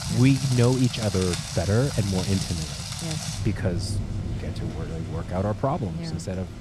we know each other better and more intimately. Yes, because we get to really work out our problems yeah. instead of